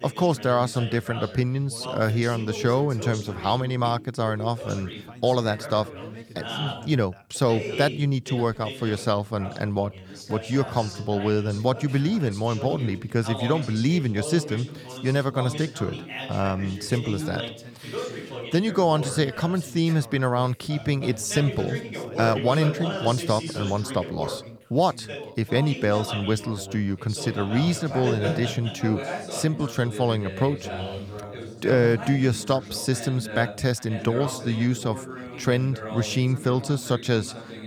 of course there are some different opinions uh, here on the show in terms of how many markets are enough and all of that stuff you know so that you need to work out for yourself and, and what, what you're comfortable with and what you believe in more importantly because if you don't believe in your system you're never going to stick to it um, simple as that then you go on to say a common theme has been around keeping it simple uh, one entry one stop and one stop loss what if any bells and whistles do you consider reasonable in addition to simple trend following approach uh, do your stop systems backtest endorse the use of trend regime filters, such as